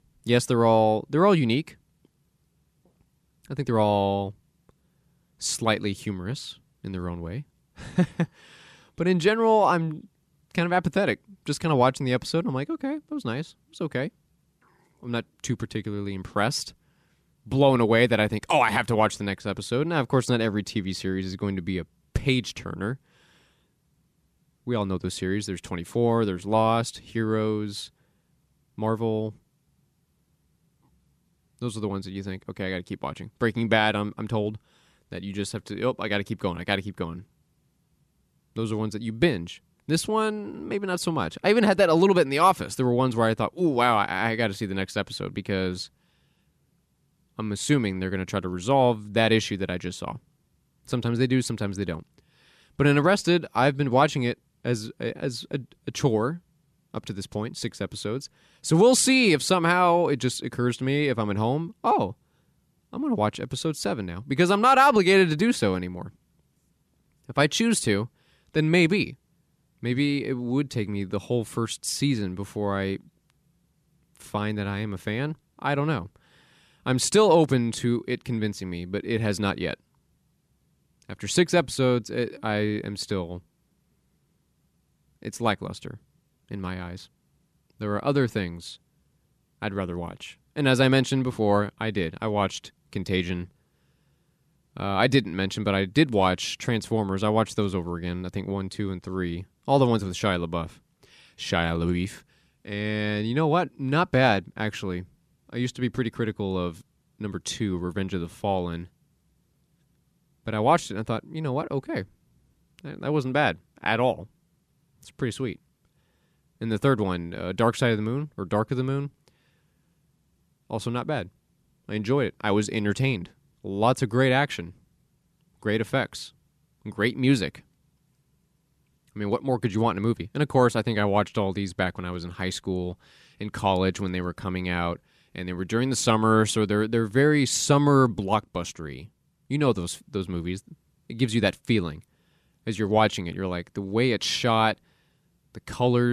Yes, they're all they're all unique. I think they're all slightly humorous in their own way. but in general, I'm kind of apathetic. Just kind of watching the episode, and I'm like, okay, that was nice. It was okay. I'm not too particularly impressed. Blown away that I think, oh, I have to watch the next episode. Now, of course, not every TV series is going to be a page turner. We all know those series. There's 24, there's Lost, Heroes, Marvel. Those are the ones that you think, okay, I got to keep watching. Breaking Bad. I'm I'm told that you just have to. Oh, I got to keep going. I got to keep going. Those are ones that you binge. This one, maybe not so much. I even had that a little bit in The Office. There were ones where I thought, oh wow, I, I got to see the next episode because. I'm assuming they're going to try to resolve that issue that I just saw. Sometimes they do, sometimes they don't. But in arrested, I've been watching it as as a, a chore up to this point, 6 episodes. So we'll see if somehow it just occurs to me if I'm at home. Oh. I'm going to watch episode 7 now because I'm not obligated to do so anymore. If I choose to, then maybe. Maybe it would take me the whole first season before I find that I am a fan. I don't know. I'm still open to it convincing me, but it has not yet. After six episodes, it, I am still. It's lackluster in my eyes. There are other things I'd rather watch. And as I mentioned before, I did. I watched Contagion. Uh, I didn't mention, but I did watch Transformers. I watched those over again. I think one, two, and three. All the ones with Shia LaBeouf. Shia LaBeouf. And you know what? Not bad, actually. I used to be pretty critical of number two, Revenge of the Fallen. But I watched it and I thought, you know what? Okay. That wasn't bad at all. It's pretty sweet. And the third one, uh, Dark Side of the Moon or Dark of the Moon. Also, not bad. I enjoy it. I was entertained. Lots of great action, great effects, and great music. I mean, what more could you want in a movie? And of course, I think I watched all these back when I was in high school, in college, when they were coming out and they were during the summer so they're, they're very summer blockbustery you know those those movies it gives you that feeling as you're watching it you're like the way it's shot the